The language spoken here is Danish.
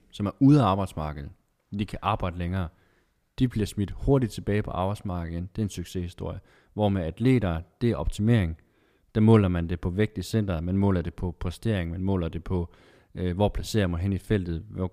som er ude af arbejdsmarkedet, de kan arbejde længere. De bliver smidt hurtigt tilbage på arbejdsmarkedet Det er en succeshistorie. Hvor med atleter, det er optimering der måler man det på vægt i centeret, man måler det på præstering. man måler det på, øh, hvor placerer man hen i feltet, Hvor